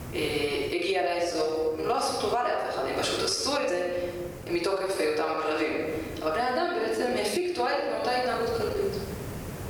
הגיע לאזור, הם לא עשו טובה לאף אחד, הם פשוט עשו את זה מתוקף היותם כלבים. אבל בני אדם בעצם הפיק תועלת מאותה התנהגות כלבית.